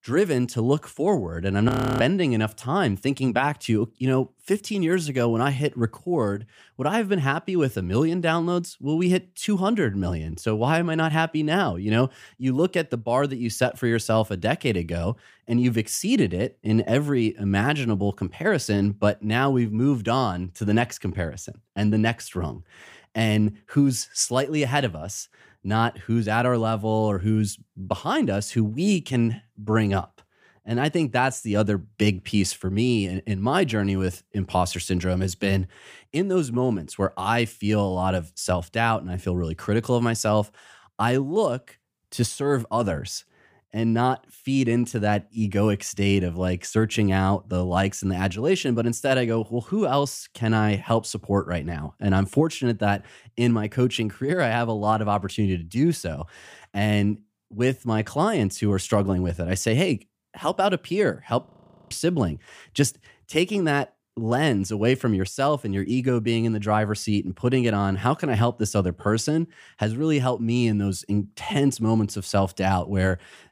driven to look forward and i'm not spending enough time thinking back to you know 15 years ago when i hit record would i have been happy with a million downloads well we hit 200 million so why am i not happy now you know you look at the bar that you set for yourself a decade ago and you've exceeded it in every imaginable comparison but now we've moved on to the next comparison and the next rung and who's slightly ahead of us, not who's at our level or who's behind us, who we can bring up. And I think that's the other big piece for me in my journey with imposter syndrome has been in those moments where I feel a lot of self doubt and I feel really critical of myself, I look to serve others. And not feed into that egoic state of like searching out the likes and the adulation, but instead I go, well, who else can I help support right now? And I'm fortunate that in my coaching career, I have a lot of opportunity to do so. And with my clients who are struggling with it, I say, hey, help out a peer, help younger sibling, just taking that. Lens away from yourself and your ego being in the driver's seat and putting it on. How can I help this other person? Has really helped me in those intense moments of self doubt where